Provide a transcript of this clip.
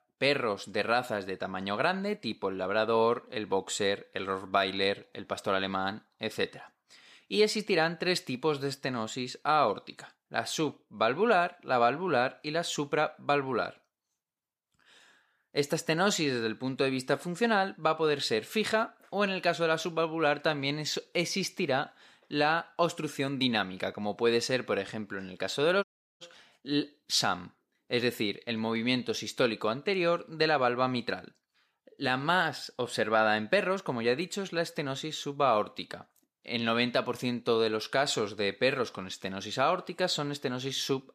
perros de razas de tamaño grande, tipo el labrador, el boxer, el rottweiler, el pastor alemán, etc. Y existirán tres tipos de estenosis aórtica. La subvalvular, la valvular y la supravalvular. Esta estenosis desde el punto de vista funcional va a poder ser fija o en el caso de la subvalvular también existirá la obstrucción dinámica, como puede ser, por ejemplo, en el caso de los gatos, el SAM, es decir, el movimiento sistólico anterior de la valva mitral. La más observada en perros, como ya he dicho, es la estenosis subaórtica. El 90% de los casos de perros con estenosis aórtica son estenosis